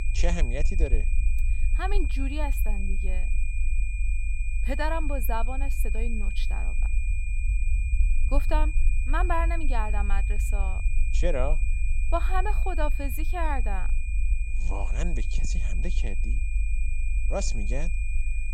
چه همیتی داره؟ همین جوری هستن دیگه پدرم با زبانش صدای نوچ در گفتم من بر نمی گردم مدرسا. چرا؟ با همه خدافزی کردم واقعا به کسی حمله کردی؟ راست میگن؟